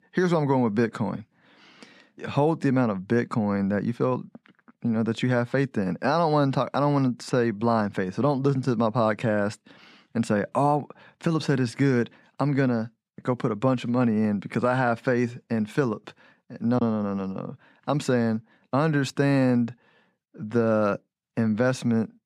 Here's where I'm going with Bitcoin. Hold the amount of Bitcoin that you feel, you know, that you have faith in. And I don't want to talk. I don't want to say blind faith. So don't listen to my podcast and say, "Oh, Philip said it's good. I'm gonna go put a bunch of money in because I have faith in Philip." No, no, no, no, no, no. I'm saying understand the investment,